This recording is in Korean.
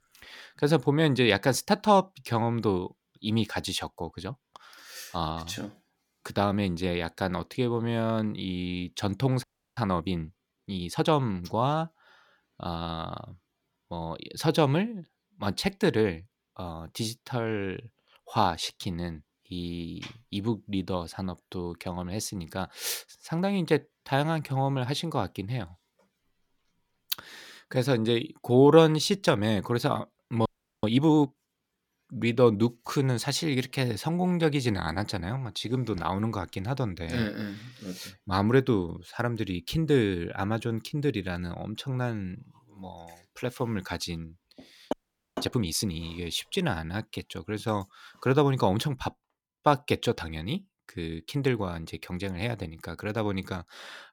그래서 보면 이제 약간 스타트업 경험도 이미 가지셨고 그죠? 어, 그다음에 이제 약간 어떻게 보면 이 전통 산업인 이 서점과 어, 서점을 뭐 책들을 디지털화 시키는 이 이북 리더 산업도 경험을 했으니까 상당히 이제 다양한 경험을 하신 것 같긴 해요. 그래서 이제 그런 시점에 그래서 뭐 이북 리더 누크는 사실 이렇게 성공적이지는 않았잖아요. 지금도 나오는 것 같긴 하던데 응, 응, 뭐 아무래도 사람들이 킨들 아마존 킨들이라는 엄청난 뭐 플랫폼을 가진 제품이 있으니 이게 쉽지는 않았겠죠. 그래서 그러다 보니까 엄청 바빴겠죠. 당연히 그 킨들과 이제 경쟁을 해야 되니까 그러다 보니까